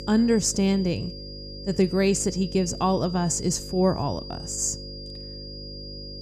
understanding that the grace that he gives all of us is for all of us.